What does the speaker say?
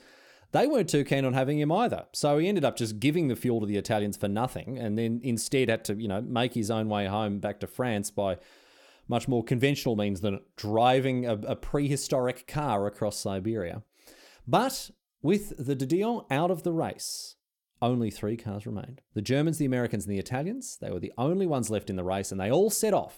they weren't too keen on having him either. So he ended up just giving the fuel to the Italians for nothing and then instead had to, you know, make his own way home back to France by... Much more conventional means than driving a, a prehistoric car across Siberia. But with the Dion out of the race, only three cars remained. The Germans, the Americans, and the Italians, they were the only ones left in the race, and they all set off,